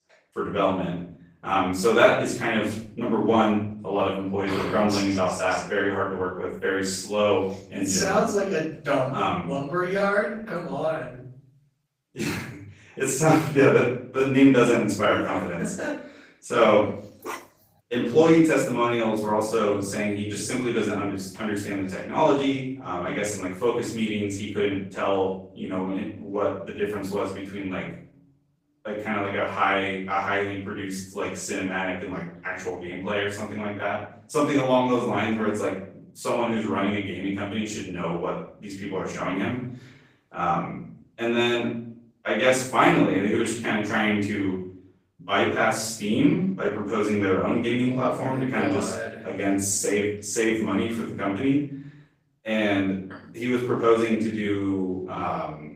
for development um so that is kind of number 1 a lot of employees are grumbling about that very hard to work with very slow engine it Sounds like a dumb um, lumberyard come on yeah, It sounds uh, yeah that the name doesn't inspire confidence. so, employee testimonials were also saying he just simply doesn't under- understand the technology. Um, I guess in like focus meetings, he couldn't tell you know it, what the difference was between like like kind of like a high a highly produced like cinematic and like actual gameplay or something like that. Something along those lines, where it's like someone who's running a gaming company should know what these people are showing him. Um, and then. I guess finally he was kind of trying to bypass Steam by proposing their own gaming oh platform to kind God. of just again save save money for the company, and he was proposing to do um,